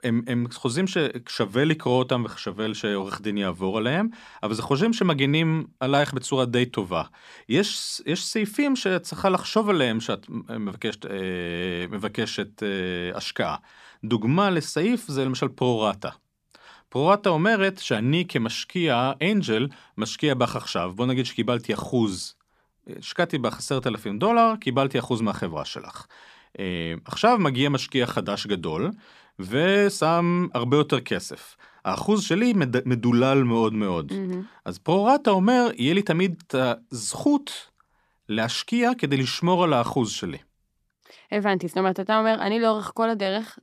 הם, הם חוזים ששווה לקרוא אותם ושווה שעורך דין יעבור עליהם, אבל זה חוזים שמגינים עלייך בצורה די טובה. יש, יש סעיפים שאת צריכה לחשוב עליהם שאת מבקשת השקעה. דוגמה לסעיף זה למשל פרורטה. פרורטה אומרת שאני כמשקיע, אנג'ל, משקיע בך עכשיו. בוא נגיד שקיבלתי אחוז, השקעתי בך עשרת אלפים דולר, קיבלתי אחוז מהחברה שלך. עכשיו מגיע משקיע חדש גדול. ושם הרבה יותר כסף. האחוז שלי מדולל מאוד מאוד. אז פה ראטה אומר, יהיה לי תמיד את הזכות להשקיע כדי לשמור על האחוז שלי. הבנתי, זאת אומרת, אתה אומר, אני לאורך כל הדרך